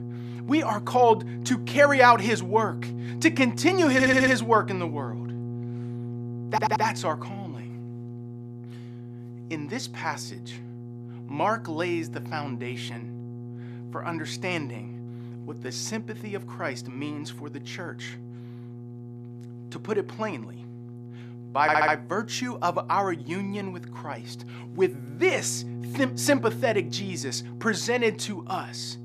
We are called to carry out His work, to continue His work in the world. That's our calling. In this passage, Mark lays the foundation for understanding what the sympathy of Christ means for the church. To put it plainly, by virtue of our union with Christ, with this th- sympathetic Jesus presented to us